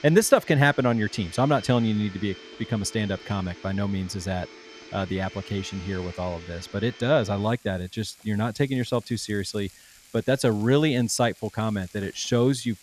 And this stuff can happen on your team. So I'm not telling you you need to be become a stand up comic. By no means is that. Uh, the application here with all of this but it does i like that it just you're not taking yourself too seriously but that's a really insightful comment that it shows you've